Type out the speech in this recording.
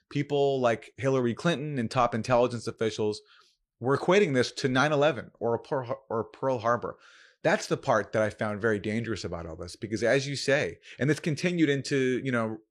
people like Hillary Clinton and top intelligence officials were equating this to 9-11 or Pearl Harbor. That's the part that I found very dangerous about all this, because as you say, and this continued into, you know,